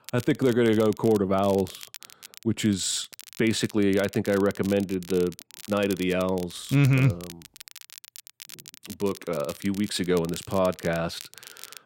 i think they're going to go court of owls which is basically i think i recommended the night of the owls mm-hmm. um, book uh, a few weeks ago in this podcast uh,